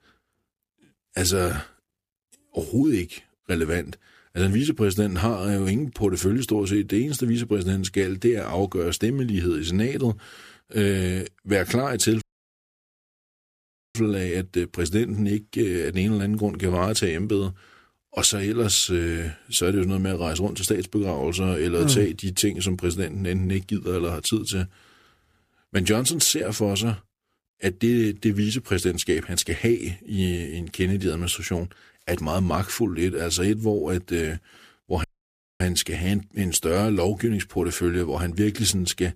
altså overhovedet ikke relevant. Altså, en vicepræsident har jo ingen på det følge stort set. Det eneste vicepræsident skal, det er at afgøre stemmelighed i senatet. Vær øh, være klar i tilfælde af, at præsidenten ikke øh, af den ene eller anden grund kan varetage embedet. Og så ellers øh, så er det jo noget med at rejse rundt til statsbegravelser, eller at tage de ting, som præsidenten enten ikke gider, eller har tid til. Men Johnson ser for sig, at det, det vicepræsidentskab, han skal have i, i en Kennedy-administration, er et meget magtfuldt, et, altså et, hvor, et øh, hvor han skal have en, en større lovgivningsportefølje hvor han virkelig sådan skal,